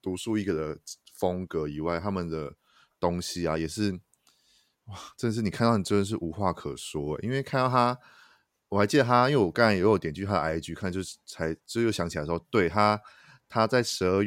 读书一个的。风格以外，他们的东西啊，也是哇，真的是你看到你真的是无话可说，因为看到他，我还记得他，因为我刚才也有点击他的 IG 看就，就是才就又想起来说，对他，他在十二